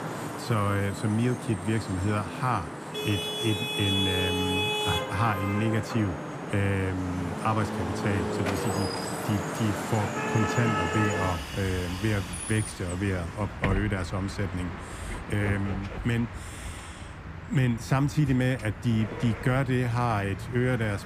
så øh, så meal kit virksomheder har et, et, en, øh, har en negativ Øh, arbejdskapital, så det vil sige, at de, de, de får kontanter ved at, øh, ved at vækste og ved at og øge deres omsætning. Øh, men, men samtidig med, at de, de gør det, har et øget deres